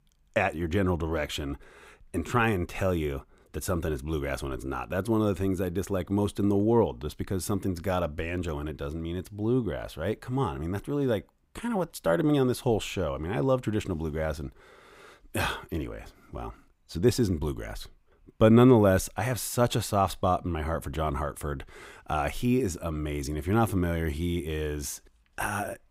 at your general direction and try and tell you that something is bluegrass when it's not. That's one of the things I dislike most in the world. Just because something's got a banjo in it doesn't mean it's bluegrass, right? Come on. I mean, that's really like kind of what started me on this whole show. I mean, I love traditional bluegrass and ugh, anyways, well, so this isn't bluegrass, but nonetheless, I have such a soft spot in my heart for John Hartford. Uh, he is amazing. If you're not familiar, he is, uh,